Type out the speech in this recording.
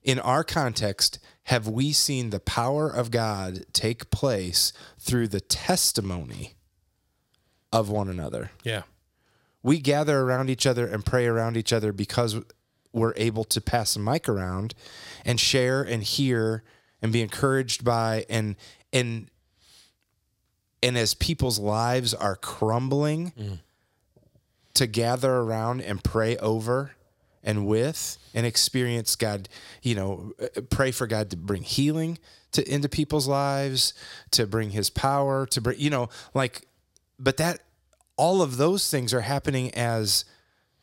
in our context have we seen the power of God take place through the testimony? Of one another, yeah. We gather around each other and pray around each other because we're able to pass a mic around and share and hear and be encouraged by and and and as people's lives are crumbling, mm. to gather around and pray over and with and experience God. You know, pray for God to bring healing to into people's lives, to bring His power, to bring you know, like. But that all of those things are happening as